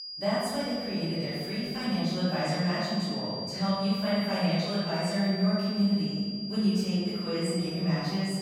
That's why they created their free financial advisor matching tool to help you find a financial advisor in your community. When you take the quiz and get your matches,